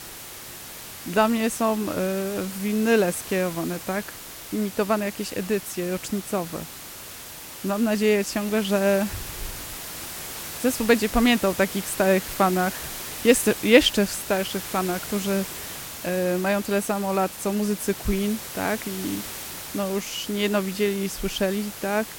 Dla mnie są w e, winyle skierowane, tak? Imitowane jakieś edycje rocznicowe. No, mam nadzieję ciągle, że zespół będzie pamiętał takich starych fanach, Jest, jeszcze w starszych fanach, którzy e, mają tyle samo lat, co muzycy Queen, tak? I... No już nie no widzieli i słyszeli, tak?